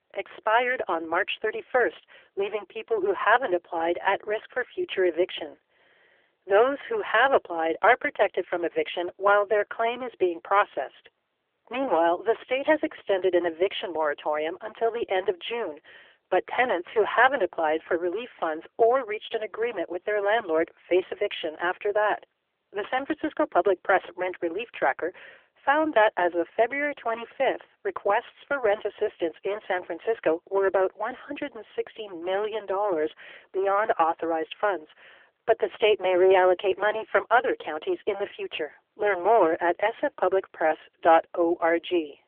expired on March 31st, leaving people who haven't applied at risk for future eviction. Those who have applied are protected from eviction while their claim is being processed. Meanwhile, the state has extended an eviction moratorium until the end of June, but tenants who haven't applied for relief funds or reached an agreement with their landlord face eviction after that. The San Francisco Public Press Rent Relief Tracker found that as of February 25th, requests for rent assistance in San Francisco were about $116 million beyond authorized funds, but the state may reallocate money from other counties in the future. Learn more at sfpublicpress.org.